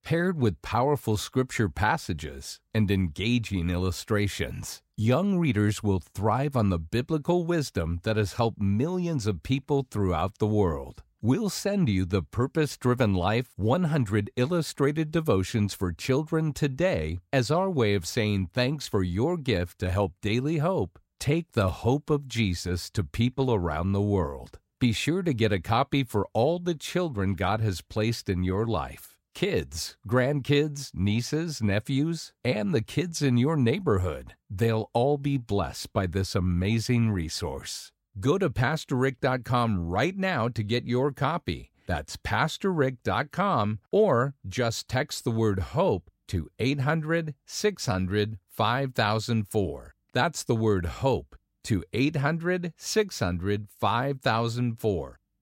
Paired with powerful scripture passages and engaging illustrations, young readers will thrive on the biblical wisdom that has helped millions of people throughout the world. We'll send you the Purpose Driven Life 100 Illustrated Devotions for Children today as our way of saying thanks for your gift to help daily hope. Take the hope of Jesus to people around the world. Be sure to get a copy for all the children God has placed in your life kids, grandkids, nieces, nephews, and the kids in your neighborhood. They'll all be blessed by this amazing resource. Go to PastorRick.com right now to get your copy. That's PastorRick.com or just text the word HOPE to 800 600 5004. That's the word HOPE to 800 600 5004.